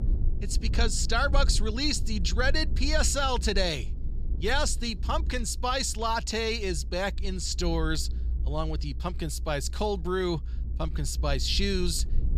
It's because Starbucks released the dreaded PSL today. Yes, the pumpkin spice latte is back in stores, along with the pumpkin spice cold brew, pumpkin spice shoes,